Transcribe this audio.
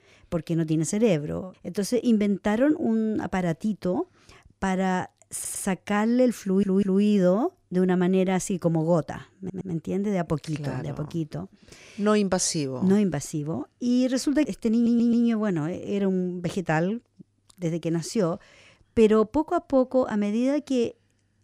porque no tiene cerebro. Entonces, inventaron un aparatito para sacarle el fluido de una manera así como gota, ¿me entiendes? De a poquito, claro. de a poquito. No invasivo. No invasivo. Y resulta que este niño, bueno, era un vegetal desde que nació, pero poco a poco, a medida que...